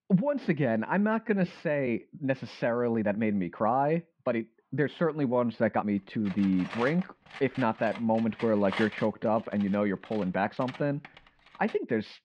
Once again, I'm not going to say necessarily that it made me cry, but it, there's certainly ones that got me to the brink. If not that moment where like you're choked up and you know you're pulling back something, I think there's